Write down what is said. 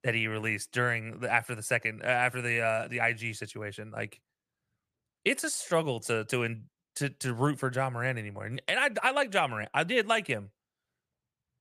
that he released during the after the second after the uh, the IG situation like it's a struggle to, to to to root for John Moran anymore and I I like John Moran I did like him